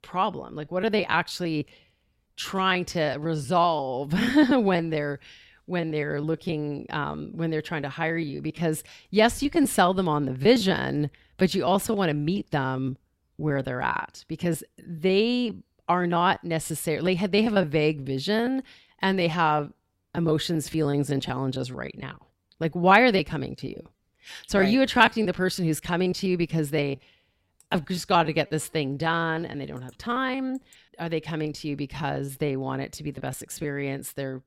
problem like what are they actually trying to resolve when they're when they're looking um, when they're trying to hire you because yes you can sell them on the vision but you also want to meet them where they're at because they are not necessarily they have, they have a vague vision and they have emotions feelings and challenges right now like why are they coming to you so right. are you attracting the person who's coming to you because they I've just got to get this thing done and they don't have time. Are they coming to you because they want it to be the best experience? They're